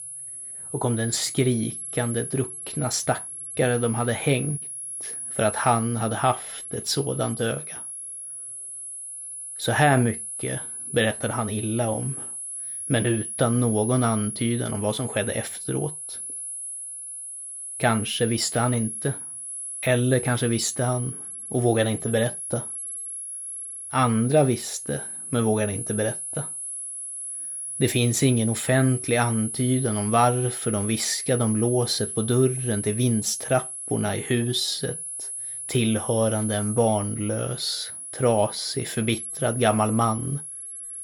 Och om den skrikande, druckna stackare de hade hängt. För att han hade haft ett sådant öga. Så här mycket berättade han illa om. Men utan någon antydan om vad som skedde efteråt. Kanske visste han inte. Eller kanske visste han. Och vågade inte berätta. Andra visste, men vågade inte berätta. Det finns ingen offentlig antydan om varför de viskade om låset på dörren till vindstrapporna i huset tillhörande en barnlös, trasig, förbittrad gammal man